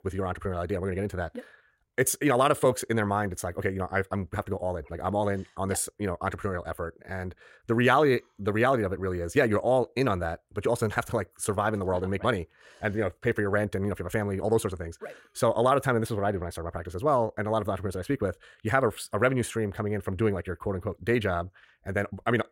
with your entrepreneurial idea and we're going to get into that. Yeah. It's you know a lot of folks in their mind it's like okay, you know I i have to go all in. Like I'm all in on this, yeah. you know, entrepreneurial effort and the reality the reality of it really is, yeah, you're all in on that, but you also have to like survive in the world yeah, and make right. money and you know pay for your rent and you know if you have a family all those sorts of things right so a lot of time and this is what i did when i started my practice as well and a lot of the entrepreneurs that i speak with you have a, a revenue stream coming in from doing like your quote unquote day job and then i mean